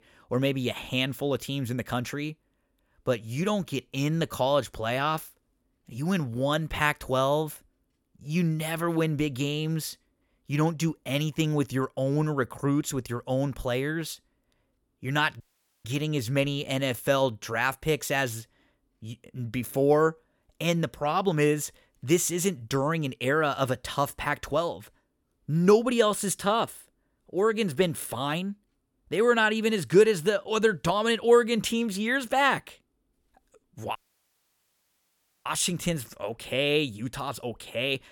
or maybe a handful of teams in the country, but you don't get in the college playoff. You win one Pac-12. You never win big games. You don't do anything with your own recruits with your own players. You're not getting as many NFL draft picks as. Before, and the problem is, this isn't during an era of a tough Pac-12. Nobody else is tough. Oregon's been fine. They were not even as good as the other dominant Oregon teams years back. Washington's okay. Utah's okay.